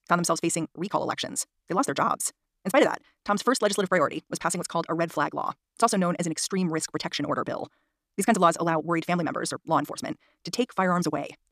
found themselves facing recall elections. They lost their jobs. In spite of that, Tom's first legislative priority was passing what's called a red flag law it's also known as an extreme risk protection order bill. these kinds of laws allow worried family members or law enforcement to take firearms away